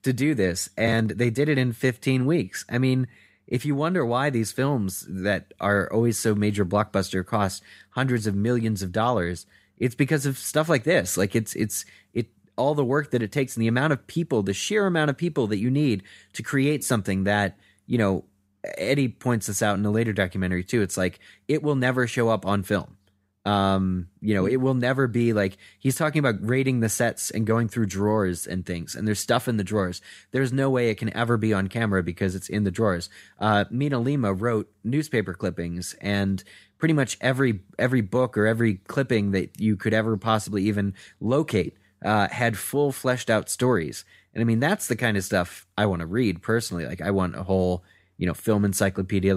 to do this and they did it in 15 weeks i mean if you wonder why these films that are always so major blockbuster cost hundreds of millions of dollars it's because of stuff like this like it's it's it all the work that it takes and the amount of people the sheer amount of people that you need to create something that you know Eddie points this out in a later documentary too. It's like it will never show up on film. Um, you know, it will never be like he's talking about raiding the sets and going through drawers and things, and there's stuff in the drawers. There's no way it can ever be on camera because it's in the drawers. Uh, Mina Lima wrote newspaper clippings and pretty much every every book or every clipping that you could ever possibly even locate, uh, had full fleshed out stories. And I mean, that's the kind of stuff I wanna read personally. Like I want a whole you know, film encyclopedia